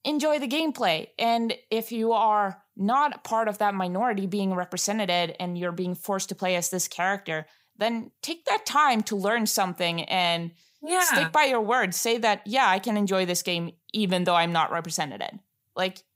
enjoy the gameplay. And if you are not part of that minority being represented, and you're being forced to play as this character, then take that time to learn something and yeah. stick by your words. Say that, "Yeah, I can enjoy this game, even though I'm not represented." like